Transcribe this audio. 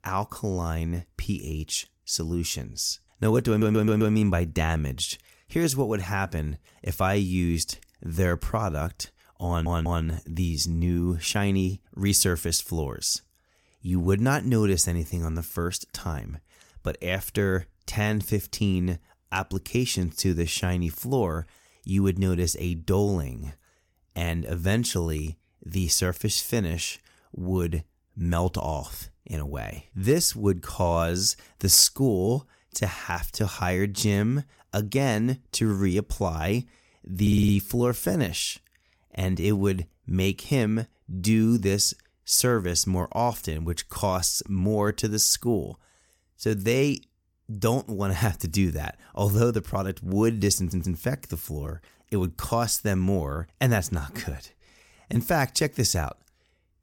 alkaline pH solutions. Now, what do I mean by damaged? Here's what would happen if I used their product on these new shiny resurfaced floors. You would not notice anything on the first time, but after 10, 15 applications to the shiny floor, you would notice a doling and eventually the surface finish would Melt off in a way. This would cause the school to have to hire Jim again to reapply the floor finish. And it would make him do this service more often, which costs more to the school. So they don't want to have to do that. Although the product would disinfect the floor, it would cost them more. And that's not good. In fact, check this out.